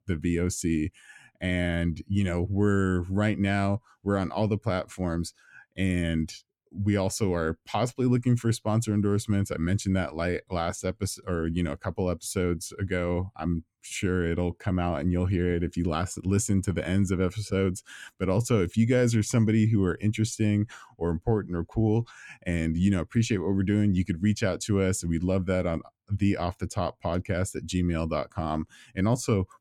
the voc and you know we're right now we're on all the platforms and we also are possibly looking for sponsor endorsements i mentioned that light last episode or you know a couple episodes ago i'm Sure, it'll come out and you'll hear it if you last listen to the ends of episodes. But also, if you guys are somebody who are interesting or important or cool and you know appreciate what we're doing, you could reach out to us, and we'd love that on the off the top podcast at gmail.com. And also,